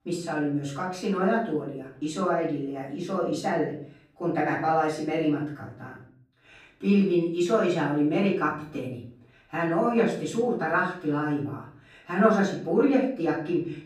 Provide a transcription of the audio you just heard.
missä oli myös kaksi nojatuolia isoäidille ja isoisälle, kun tämä palaisi merimatkaltaan. Pilvin isoisä oli merikapteeni. Hän ohjasti suurta rahtilaivaa. Hän osasi purjehtiakin